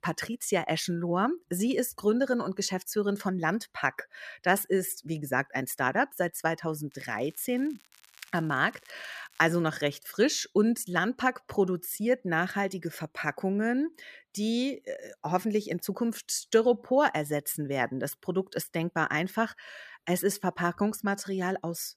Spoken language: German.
Patricia Eschenlohr. Sie ist Gründerin und Geschäftsführerin von Landpack. Das ist, wie gesagt, ein Startup seit 2013 am Markt, also noch recht frisch. Und Landpack produziert nachhaltige Verpackungen, die äh, hoffentlich in Zukunft Styropor ersetzen werden. Das Produkt ist denkbar einfach. Es ist Verpackungsmaterial aus